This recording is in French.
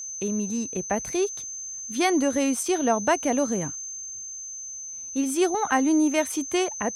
émilie et patrick viennent de réussir leur baccalauréat ils iront à l'université à